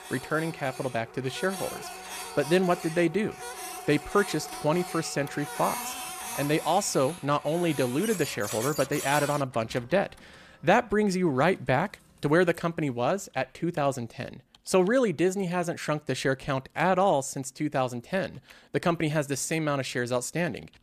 returning capital back to the shareholders. But then what did they do? They purchased 21st Century Fox. And they also not only diluted the shareholder, but they added on a bunch of debt. That brings you right back to where the company was at 2010. So, really, Disney hasn't shrunk the share count at all since 2010. The company has the same amount of shares outstanding.